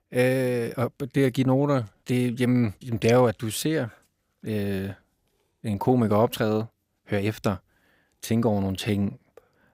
og det at give noter, det, jamen, det er jo, at du ser øh, en komiker optræde, hører efter, tænker over nogle ting.